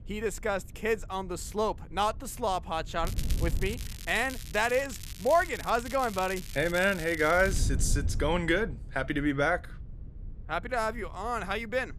He discussed kids on the slope, not the slop hotshot, with me. And that is Morgan. How's it going, buddy? Hey, man. Hey, guys. It's it's going good. Happy to be back. Happy to have you on. How you been?